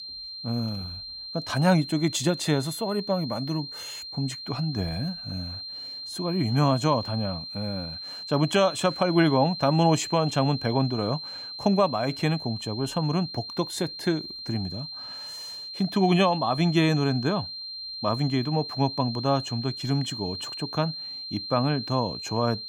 그러니까 단양 이쪽에 지자체에서 쏘가리빵이 만들어 봄직도 한데 에. 쏘가리 유명하죠 단양 예. 자 문자 샵 (8910) 단문 (50원) 장문 (100원) 들어요 콩과 마이키에는 공짜고요 선물은 복덕 세트 드립니다 힌트고은요마빈게의 노래인데요 마빈게이도뭐 붕어빵보다 좀더 기름지고 촉촉한 이 빵을 더